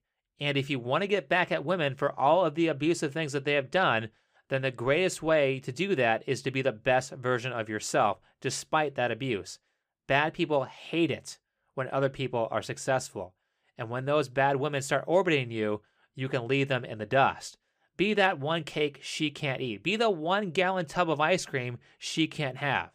And if you want to get back at women for all of the abusive things that they have done, then the greatest way to do that is to be the best version of yourself, despite that abuse. Bad people hate it when other people are successful. And when those bad women start orbiting you, you can leave them in the dust. Be that one cake she can't eat, be the one gallon tub of ice cream she can't